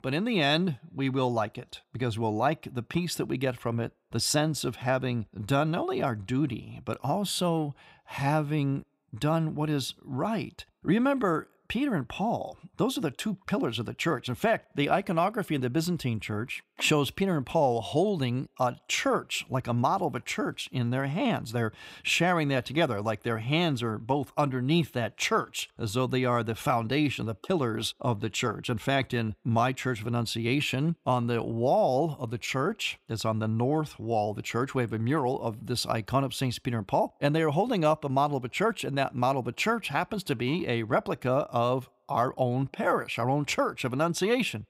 but in the end, we will like it. Because we'll like the peace that we get from it, the sense of having done not only our duty, but also having done what is right. Remember. Peter and Paul, those are the two pillars of the church. In fact, the iconography in the Byzantine church shows Peter and Paul holding a church, like a model of a church, in their hands. They're sharing that together, like their hands are both underneath that church, as though they are the foundation, the pillars of the church. In fact, in my Church of Annunciation, on the wall of the church, that's on the north wall of the church, we have a mural of this icon of Saints Peter and Paul, and they are holding up a model of a church, and that model of a church happens to be a replica of of our own parish, our own church of Annunciation